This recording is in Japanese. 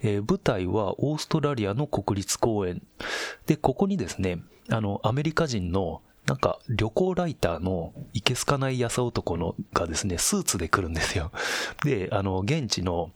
舞台はオーストラリアの国立公園でここにですねあのアメリカ人のなんか旅行ライターのいけすかないやさ男のがですね、スーツで来るんですよ。で、あの、現地の